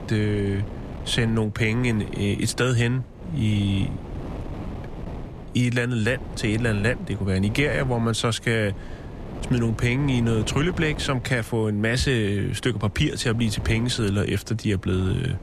øh, sende nogle penge et sted hen i, i et eller andet land til et eller andet land. Det kunne være Nigeria, hvor man så skal smide nogle penge i noget trylleblik, som kan få en masse stykker papir til at blive til pengesedler efter de er blevet...